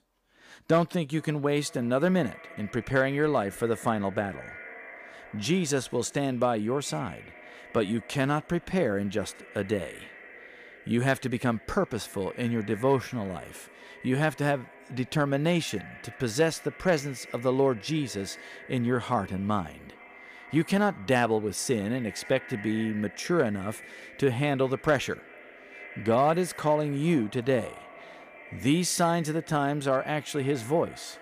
Don't think you can waste another minute in preparing your life for the final battle. Jesus will stand by your side, but you cannot prepare in just a day. You have to become purposeful in your devotional life. You have to have determination to possess the presence of the lord jesus in your heart and mind you cannot dabble with sin and expect to be mature enough to handle the pressure god is calling you today these signs of the times are actually his voice